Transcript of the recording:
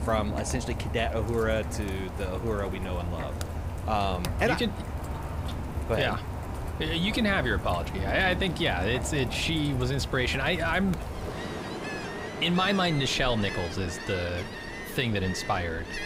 from essentially cadet ahura to the ahura we know and love um, and you can... I... go ahead yeah. You can have your apology. I, I think, yeah, it's it. She was inspiration. I, I'm in my mind, Nichelle Nichols is the thing that inspired